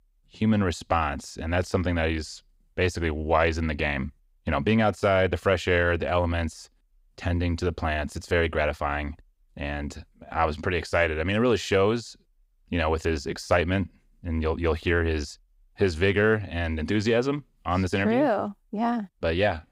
human response, and that's something that he's basically wise in the game. You know, being outside, the fresh air, the elements, tending to the plants—it's very gratifying. And I was pretty excited. I mean, it really shows, you know, with his excitement, and you'll you'll hear his his vigor and enthusiasm on this it's interview. True. Yeah, but yeah,